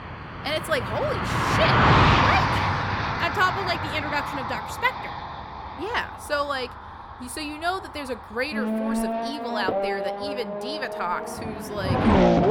and it's like holy shit! What? On top of like the introduction of Dr. Specter, yeah. So like, you, so you know that there's a greater force of evil out there that even Divatox, who's like